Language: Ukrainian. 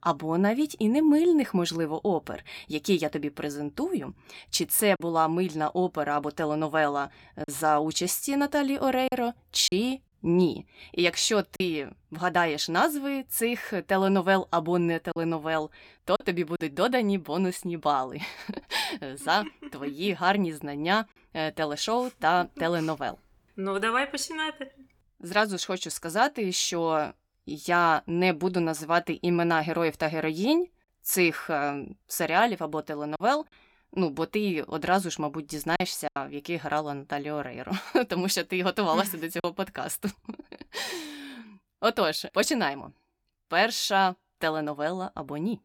або навіть і не мильних, можливо, опер, які я тобі презентую, чи це була мильна опера або теленовела за участі Наталі Орейро, чи ні. І якщо ти вгадаєш назви цих теленовел або не теленовел. То тобі будуть додані бонусні бали за твої гарні знання телешоу та теленовел. Ну, давай починати. Зразу ж хочу сказати, що я не буду називати імена героїв та героїнь цих серіалів або теленовел, ну, бо ти одразу ж, мабуть, дізнаєшся, в які грала Наталі Орейро, тому що ти готувалася до цього подкасту. Отож, починаємо. Перша теленовела або ні.